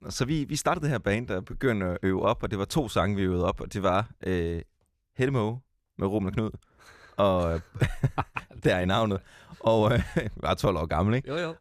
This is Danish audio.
øh, Så vi, vi startede det her band der begyndte at øve op, og det var to sange, vi øvede op. Og det var Helmo øh, med Roman og Knud. Og det er i navnet Og jeg var 12 år gamle jo, jo.